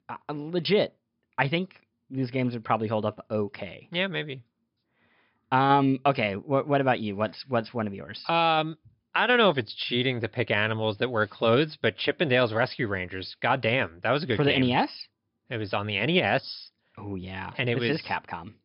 legit. I think these games would probably hold up okay. Yeah, maybe. Um, okay, wh- what about you? What's What's one of yours? Um, I don't know if it's cheating to pick animals that wear clothes, but Chippendale's Rescue Rangers. God That was a good For the game. NES? It was on the NES. Oh, yeah. And it this was is Capcom.